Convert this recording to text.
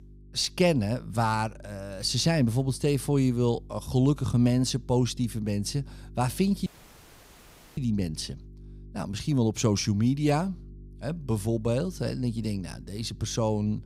scannen waar uh, ze zijn. Bijvoorbeeld te voor je wil gelukkige mensen, positieve mensen. Waar vind je die mensen? Nou, misschien wel op social media. Hè, bijvoorbeeld. En dat je denkt, nou deze persoon